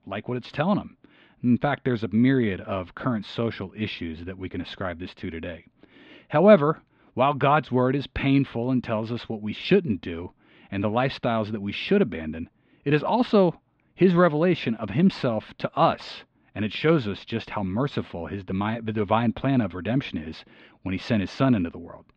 like what it's telling them in fact there's a myriad of current social issues that we can ascribe this to today however while god's word is painful and tells us what we shouldn't do and the lifestyles that we should abandon it is also his revelation of himself to us and it shows us just how merciful his divine plan of redemption is when he sent his son into the world